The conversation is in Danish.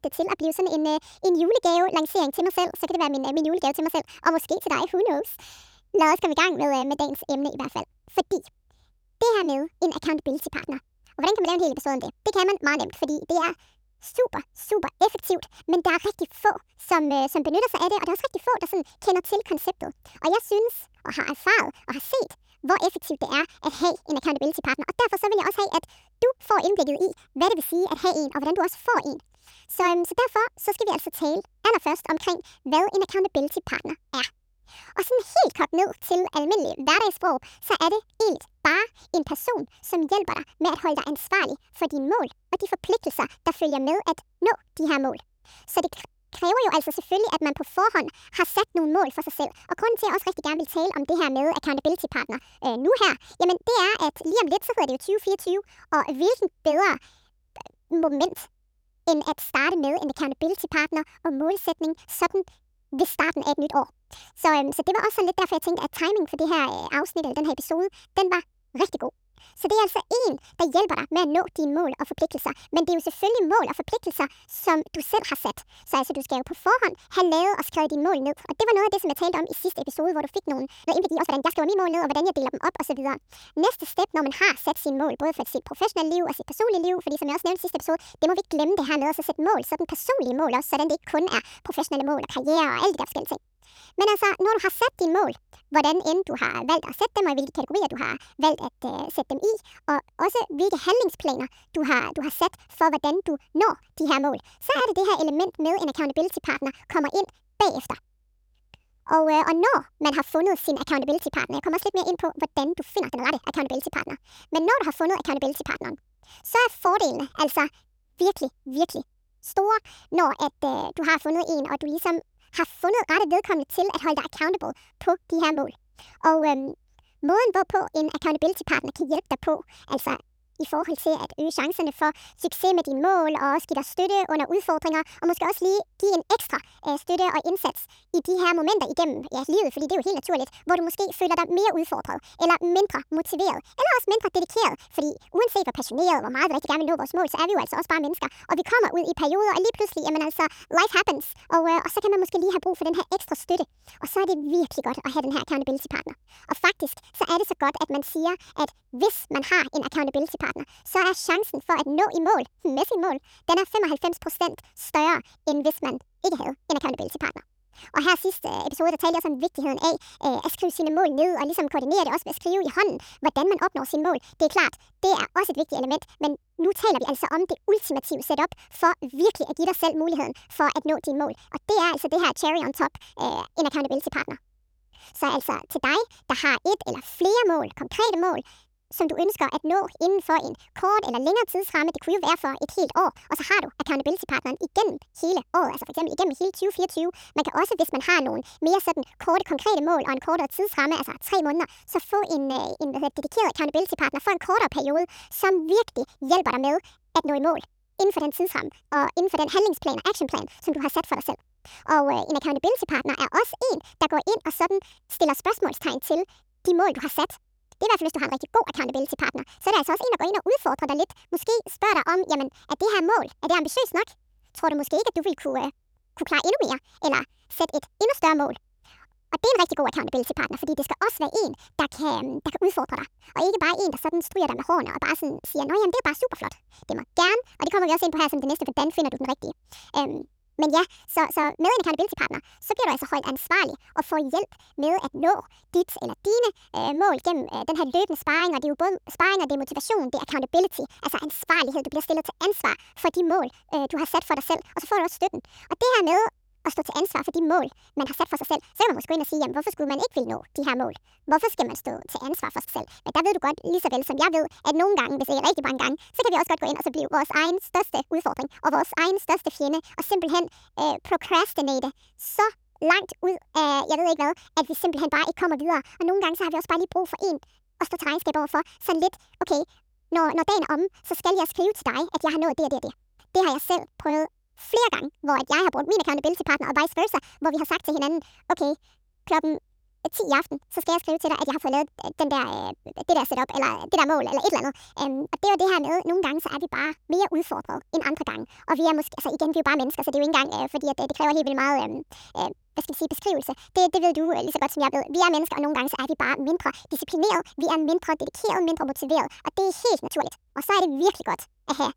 det til at blive sådan en en julegave-lancering til mig selv. Så kan det være min min julegave til mig selv og måske til dig, who knows? Lad os komme i gang med med dagens emne i hvert fald, fordi det her med en accountability partner. Og hvordan kan man lave en hel episode om det? Det kan man meget nemt, fordi det er super, super effektivt, men der er rigtig få, som, øh, som benytter sig af det, og der er også rigtig få, der sådan, kender til konceptet. Og jeg synes, og har erfaret, og har set, hvor effektivt det er at have en accountability partner. Og derfor så vil jeg også have, at du får indblikket i, hvad det vil sige at have en, og hvordan du også får en. Så, øhm, så derfor så skal vi altså tale først omkring, hvad en accountability partner er. Og sådan helt kogt ned til almindelige hverdagssprog, så er det egentlig bare en person, som hjælper dig med at holde dig ansvarlig for dine mål og de forpligtelser, der følger med at nå de her mål. Så det, kræver jo altså selvfølgelig, at man på forhånd har sat nogle mål for sig selv. Og grunden til, at jeg også rigtig gerne vil tale om det her med accountability partner øh, nu her, jamen det er, at lige om lidt, så hedder det jo 2024, og hvilken bedre moment end at starte med en accountability partner og målsætning sådan ved starten af et nyt år. Så, øhm, så det var også så lidt derfor jeg tænkte at timing for det her øh, afsnit eller den her episode den var rigtig god så det er altså en, der hjælper dig med at nå dine mål og forpligtelser. Men det er jo selvfølgelig mål og forpligtelser, som du selv har sat. Så altså, du skal jo på forhånd have lavet og skrevet dine mål ned. Og det var noget af det, som jeg talte om i sidste episode, hvor du fik noget indblik i også, hvordan jeg skriver mine mål ned, og hvordan jeg deler dem op osv. Næste step, når man har sat sine mål, både for sit professionelle liv og sit personlige liv, fordi som jeg også nævnte i sidste episode, det må vi ikke glemme det her med altså, at sætte mål, så den personlige mål også, sådan det ikke kun er professionelle mål og karriere og alle de der forskellige ting. Men altså, når du har sat dine mål, hvordan end du har valgt at sætte dem og i hvilke kategorier du har valgt at uh, sætte dem i og også hvilke handlingsplaner, du har, du har sat for, hvordan du når de her mål, så er det det her element med en accountability partner kommer ind bagefter. Og, og når man har fundet sin accountability partner, jeg kommer også lidt mere ind på, hvordan du finder den rette accountability partner. Men når du har fundet accountability-partneren, så er fordelene altså virkelig, virkelig stor, når at øh, du har fundet en, og du ligesom har fundet rette vedkommende til at holde dig accountable på de her mål. Og øh, måden, hvorpå en accountability partner kan hjælpe dig på, altså i forhold til at øge chancerne for succes med dine mål, og også give dig støtte under udfordringer, og måske også lige give en ekstra øh, støtte og indsats i de her momenter igennem ja, livet, fordi det er jo helt naturligt, hvor du måske føler dig mere udfordret, eller mindre motiveret, eller også mindre dedikeret, fordi uanset hvor passioneret, hvor meget vi rigtig gerne vil nå vores mål, så er vi jo altså også bare mennesker, og vi kommer ud i perioder, og lige pludselig jamen altså life happens, og, øh, og så kan man måske lige have brug for den her ekstra støtte, og så er det virkelig godt at have den her accountability-partner. Og faktisk, så er det så godt, at man siger, at hvis man har en accountability partner, så er chancen for at nå i mål med sin mål, den er 95% større, end hvis man ikke havde en accountability partner. Og her sidste episode, der talte jeg også om vigtigheden af at skrive sine mål ned, og ligesom koordinere det også ved at skrive i hånden, hvordan man opnår sine mål. Det er klart, det er også et vigtigt element, men nu taler vi altså om det ultimative setup for virkelig at give dig selv muligheden for at nå dine mål. Og det er altså det her cherry on top, en uh, accountability partner. Så altså til dig, der har et eller flere mål, konkrete mål som du ønsker at nå inden for en kort eller længere tidsramme, det kunne jo være for et helt år, og så har du accountability-partneren igennem hele året, altså for eksempel igennem hele 2024. Man kan også, hvis man har nogle mere sådan korte, konkrete mål, og en kortere tidsramme, altså tre måneder, så få en, en hvad hedder, dedikeret accountability-partner for en kortere periode, som virkelig hjælper dig med at nå i mål, inden for den tidsramme og inden for den handlingsplan og actionplan, som du har sat for dig selv. Og øh, en accountability-partner er også en, der går ind og sådan stiller spørgsmålstegn til de mål, du har sat. Det er i hvert fald, hvis du har en rigtig god accountability-partner, så er det altså også en, der går ind og udfordrer dig lidt. Måske spørger dig om, at det her mål, er det ambitiøst nok? Tror du måske ikke, at du vil kunne, øh, kunne klare endnu mere? eller sæt et endnu større mål. Og det er en rigtig god accountability partner, fordi det skal også være en, der kan, der kan udfordre dig. Og ikke bare en, der sådan stryger dig med hårene og bare sådan siger, at det er bare superflot. Det må gerne, og det kommer vi også ind på her som det næste, hvordan finder du den rigtige. Øhm, men ja, så, så med en accountability partner, så bliver du altså holdt ansvarlig og får hjælp med at nå dit eller dine øh, mål gennem øh, den her løbende sparring, og det er jo både sparring og det er motivation, det er accountability, altså ansvarlighed, du bliver stillet til ansvar for de mål, øh, du har sat for dig selv, og så får du også støtten. Og det her med at stå til ansvar for de mål, man har sat for sig selv, så kan man måske gå ind og sige, jamen hvorfor skulle man ikke ville nå de her mål? hvorfor skal man stå til ansvar for sig selv? Men der ved du godt lige så vel, som jeg ved, at nogle gange, hvis ikke rigtig mange gange, så kan vi også godt gå ind og så blive vores egen største udfordring og vores egen største fjende og simpelthen øh, procrastinate så langt ud af, jeg ved ikke hvad, at vi simpelthen bare ikke kommer videre. Og nogle gange, så har vi også bare lige brug for en at stå til regnskab over for, sådan lidt, okay, når, når dagen er omme, så skal jeg skrive til dig, at jeg har nået det og det det. Det har jeg selv prøvet flere gange, hvor at jeg har brugt min accountability partner og vice versa, hvor vi har sagt til hinanden, okay, klokken 10 i aften, så skal jeg skrive til dig, at jeg har fået lavet den der, det der setup, eller det der mål, eller et eller andet. Um, og det er det her med, at nogle gange, så er vi bare mere udfordret end andre gange. Og vi er måske, altså igen, vi er jo bare mennesker, så det er jo ikke engang, øh, fordi at det kræver helt vildt meget, øh, øh, hvad skal vi sige, beskrivelse. Det, det ved du lige så godt, som jeg ved. Vi er mennesker, og nogle gange, så er vi bare mindre disciplineret, vi er mindre dedikeret, mindre motiveret, og det er helt naturligt. Og så er det virkelig godt at have